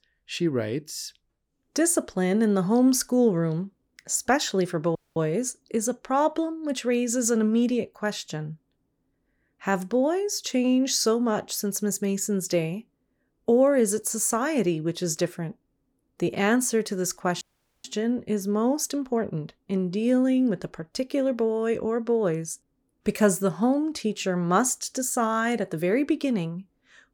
she writes Discipline in the home schoolroom, especially for boys, is a problem which raises an immediate question. Have boys changed so much since Miss Mason's day? Or is it society which is different? The answer to this question is most important in dealing with a particular boy or boys, because the home teacher must decide at the very beginning